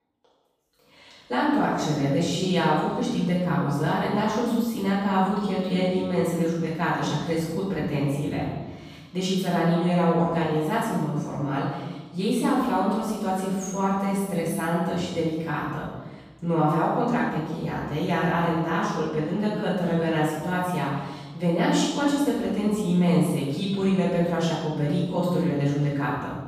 La întoarcere, deși a avut câștig de cauză, arendașul susținea că a avut cheltuieli imense de judecată și a crescut pretențiile. Deși țăranii nu erau organizați în mod formal, ei se aflau într-o situație foarte stresantă și delicată. Nu aveau contracte încheiate, iar arendașul, pe lângă că tărăgăna situația, venea și cu aceste pretenții imense, chipurile pentru a-și acoperi costurile de judecată.